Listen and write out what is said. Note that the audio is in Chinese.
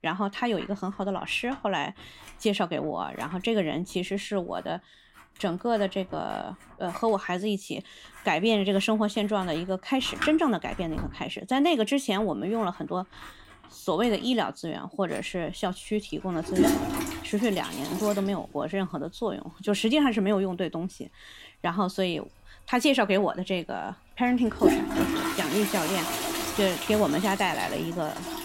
然后他有一个很好的老师，后来介绍给我。然后这个人其实是我的整个的这个呃和我孩子一起改变这个生活现状的一个开始，真正的改变的一个开始。在那个之前，我们用了很多。所谓的医疗资源，或者是校区提供的资源，持续两年多都没有过任何的作用，就实际上是没有用对东西。然后，所以他介绍给我的这个 parenting coach 啊，就是养育教练，这给我们家带来了一个